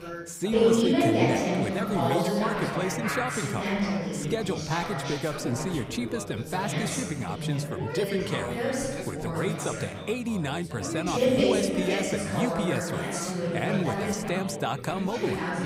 seamlessly connect with every major marketplace and shopping cart. Schedule package pickups and see your cheapest and fastest shipping options from different carriers. With rates up to 89% off USPS and UPS rates. And with the Stamps.com mobile app,